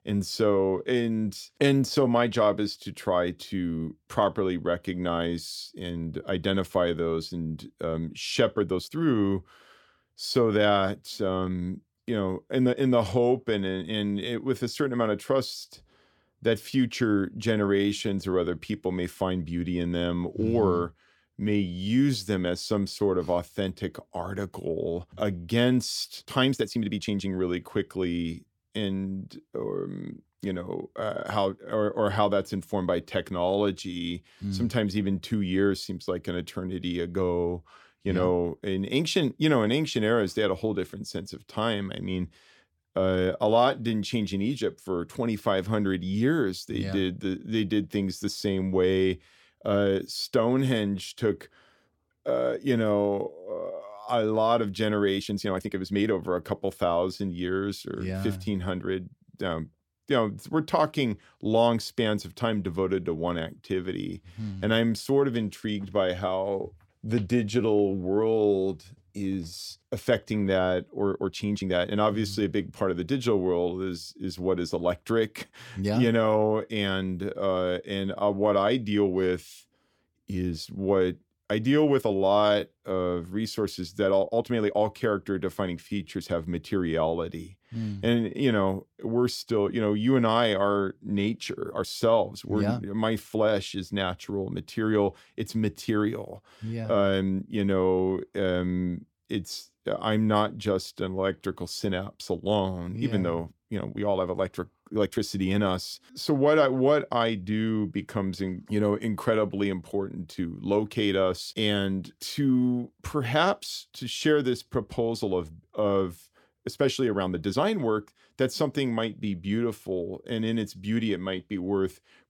and so and and so my job is to try to properly recognize and identify those and um, shepherd those through so that um, you know in the in the hope and and it, with a certain amount of trust that future generations or other people may find beauty in them mm. or may use them as some sort of authentic article against times that seem to be changing really quickly and or you know uh, how or, or how that's informed by technology mm. sometimes even two years seems like an eternity ago you yeah. know in ancient you know in ancient eras they had a whole different sense of time i mean uh, a lot didn't change in egypt for 2500 years they yeah. did the, they did things the same way uh stonehenge took uh you know uh, a lot of generations you know i think it was made over a couple thousand years or yeah. 1500 um, you know we're talking long spans of time devoted to one activity hmm. and i'm sort of intrigued by how the digital world is affecting that or or changing that, and obviously a big part of the digital world is, is what is electric, yeah. you know, and uh, and uh, what I deal with is what I deal with a lot of resources that all ultimately all character defining features have materiality and you know we're still you know you and i are nature ourselves we yeah. my flesh is natural material it's material yeah and um, you know um it's i'm not just an electrical synapse alone even yeah. though you know we all have electric electricity in us so what i what i do becomes in, you know incredibly important to locate us and to perhaps to share this proposal of of Especially around the design work, that something might be beautiful and in its beauty, it might be worth